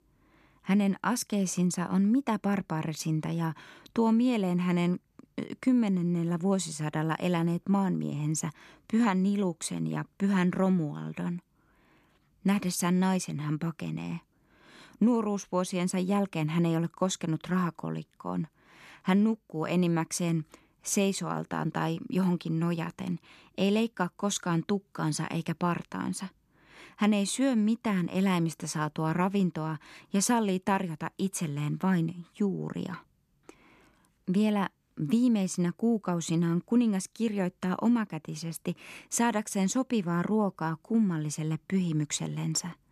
Hänen askeisinsa on mitä barbaarisinta ja tuo mieleen hänen kymmenennellä vuosisadalla eläneet maanmiehensä pyhän Niluksen ja pyhän Romualdon. Nähdessään naisen hän pakenee. Nuoruusvuosiensa jälkeen hän ei ole koskenut rahakolikkoon. Hän nukkuu enimmäkseen seisoaltaan tai johonkin nojaten. Ei leikkaa koskaan tukkaansa eikä partaansa. Hän ei syö mitään eläimistä saatua ravintoa ja sallii tarjota itselleen vain juuria. Vielä Viimeisinä kuukausinaan kuningas kirjoittaa omakätisesti saadakseen sopivaa ruokaa kummalliselle pyhimyksellensä.